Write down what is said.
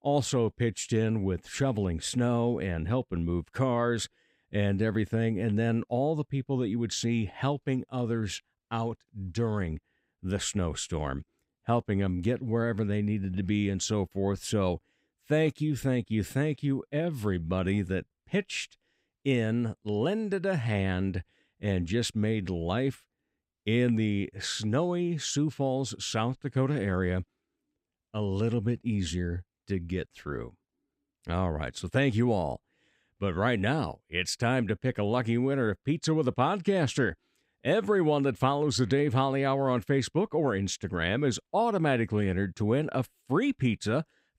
also pitched in with shoveling snow and helping move cars and everything. And then all the people that you would see helping others out during the snowstorm, helping them get wherever they needed to be and so forth. So thank you, thank you, thank you, everybody that pitched. In, lended a hand, and just made life in the snowy Sioux Falls, South Dakota area a little bit easier to get through. All right, so thank you all. But right now, it's time to pick a lucky winner of Pizza with a Podcaster. Everyone that follows the Dave Holly Hour on Facebook or Instagram is automatically entered to win a free pizza